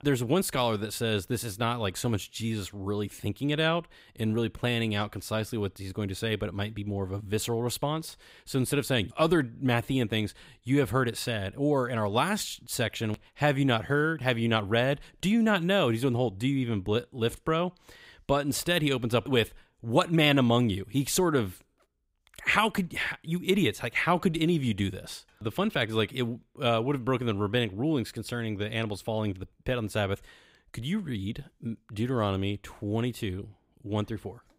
There's one scholar that says this is not like so much Jesus really thinking it out and really planning out concisely what he's going to say, but it might be more of a visceral response. So, instead of saying other Matthean things, you have heard it said. Or in our last section, have you not heard? Have you not read? Do you not know? He's doing the whole, do you even lift, bro? But instead, he opens up with, what man among you? He sort of. How could you, idiots? Like, how could any of you do this? The fun fact is, like, it uh, would have broken the rabbinic rulings concerning the animals falling to the pit on the Sabbath. Could you read Deuteronomy 22 1 through 4?